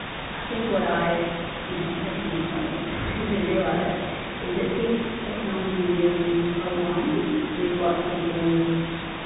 I think what I've you know, it's taken me quite a long time to realise, is that this technology really aligns with what people